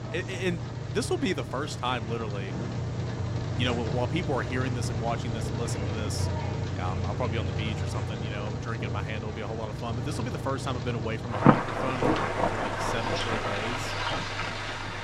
and this will be the first time, literally. You know, while people are hearing this and watching this and listening to this, yeah, I'll probably be on the beach or something. You know, drinking in my hand. It'll be a whole lot of fun. But this will be the first time I've been away from my microphone for for like seven straight days.